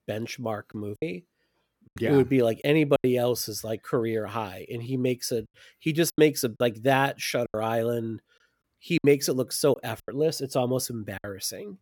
benchmark movie yeah. it would be like anybody else's like career high and he makes it he just makes it like that shutter island he makes it look so effortless it's almost embarrassing